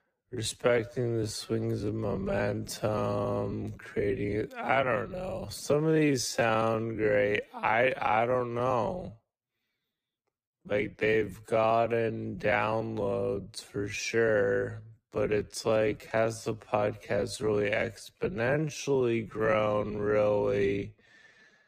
respecting the swings of momentum, creating. I don't know. Some of these sound great. I I don't know. Like they've gotten downloads for sure, but it's like has the podcast really exponentially grown? Really?